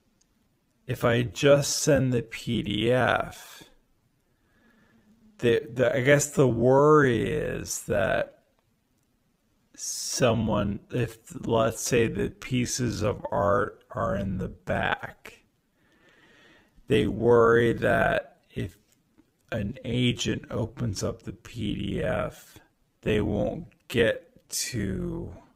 if I just send the PDF," they, the, I guess the worry is that someone, if let's say the pieces of art are in the back, they worry that if an agent opens up the PDF. They won't get to